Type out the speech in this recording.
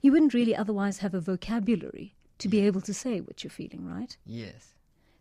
you wouldn't really otherwise have a vocabulary to yeah. be able to say what you're feeling, right? Yes.